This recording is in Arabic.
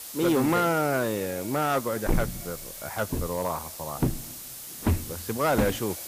طيب ما بي. ما اقعد احفر احفر وراها صراحه بس يبغالي اشوف